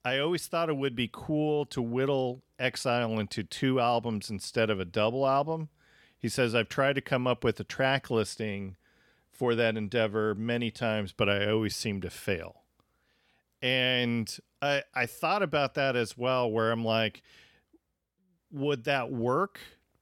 i always thought it would be cool to whittle exile into two albums instead of a double album he says i've tried to come up with a track listing for that endeavor many times but i always seem to fail and i i thought about that as well where i'm like would that work